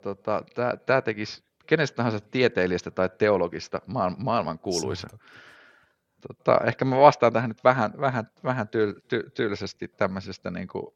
tuota, tämä, tämä tekisi kenestä tahansa tieteellistä tai teologista maailman kuuluisa. Sittu. Tota, ehkä mä vastaan tähän nyt vähän, vähän, vähän tyyl- ty- tyylisesti tämmöisestä niin kuin